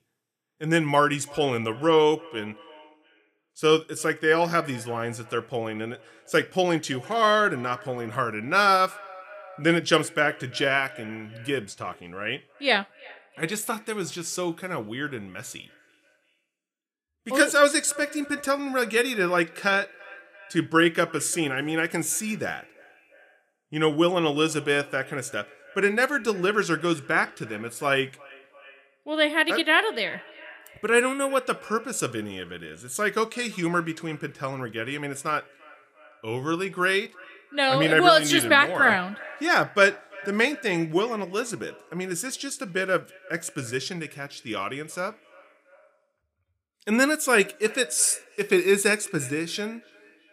And then Marty's pulling the rope, and so it's like they all have these lines that they're pulling, and it's like pulling too hard and not pulling hard enough. And then it jumps back to Jack and Gibbs talking, right? Yeah. I just thought that was just so kind of weird and messy. Because well, I was expecting Pentel and Ragetti to like cut to break up a scene. I mean, I can see that, you know, Will and Elizabeth, that kind of stuff. But it never delivers or goes back to them. It's like, well, they had to I, get out of there. But I don't know what the purpose of any of it is. It's like, okay, humor between Patel and Rigetti. I mean, it's not overly great. No, I mean, I well, really it's just background. More. Yeah, but the main thing, Will and Elizabeth, I mean, is this just a bit of exposition to catch the audience up? And then it's like if it's if it is exposition,